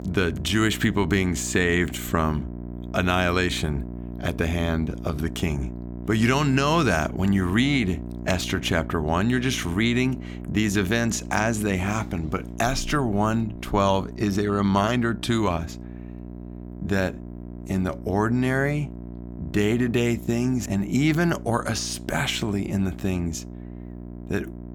the jewish people being saved from annihilation at the hand of the king but you don't know that when you read esther chapter 1 you're just reading these events as they happen but esther 112 is a reminder to us that in the ordinary day to day things, and even or especially in the things that